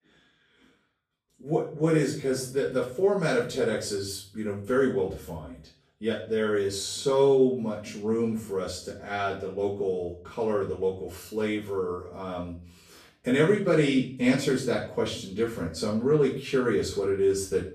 what what is it? because the, the format of tedx is, you know, very well defined. Yet, there is so much room for us to add the local color, the local flavor, um, and everybody answers that question different, so I'm really curious what it is that